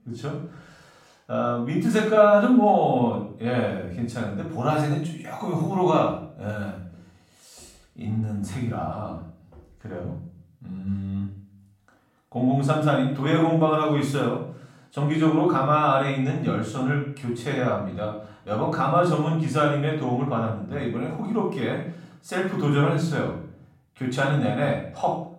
아, 민트 색깔은 뭐 예, 괜찮은데 보라색은 조금 호불호가 예, 있는 색이라 그래요. 음, 0034님 도예 공방을 하고 있어요. 정기적으로 가마 안에 있는 열선을 교체해야 합니다. 몇번 가마 전문 기사님의 도움을 받았는데 이번에 호기롭게 셀프 도전을 했어요. 교체하는 내내